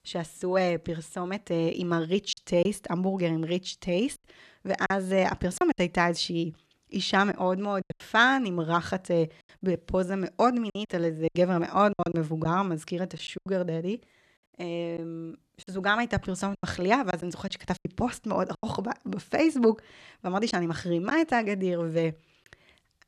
שעשו פרסומת עם ה-rich taste, המבורגר עם rich taste, ואז הפרסומת הייתה איזושהי אישה מאוד מאוד יפה, נמרחת בפוזה מאוד מינית על איזה גבר מאוד מאוד מבוגר, מזכיר את השוגר דדי, שזו גם הייתה פרסומת מחליאה, ואז אני זוכרת שכתבתי פוסט מאוד ארוך בפייסבוק, ואמרתי שאני מחרימה את אגדיר, ו...